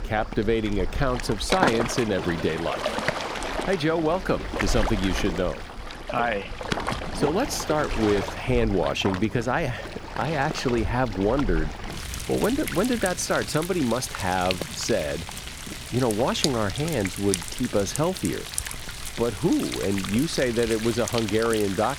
Captivating Accounts of Science in Everyday Life." Hi, Joe, welcome to something you should know. Hi. So let's start with hand washing because i I actually have wondered, well when did, when did that start? Somebody must have said, you know, washing our hands would keep us healthier. But who? And you say that it was a Hungarian